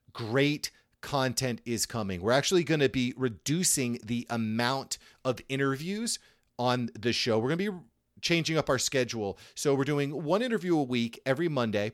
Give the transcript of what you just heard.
great content is coming. We're actually going to be reducing the amount of interviews on the show. We're going to be changing up our schedule. So, we're doing one interview a week every Monday.